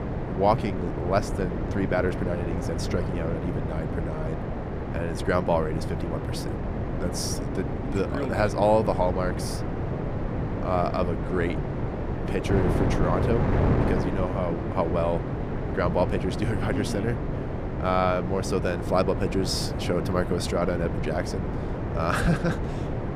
walking less than three batters per nine innings and striking out on even nine per nine and his ground ball rate is fifty one percent. That's the He's the uh, that has all of the hallmarks uh, of a great pitcher for Toronto because you know how, how well ground ball pitchers do at Roger mm-hmm. Center. Uh, more so than flyball pitchers show it to marco estrada and Evan jackson uh,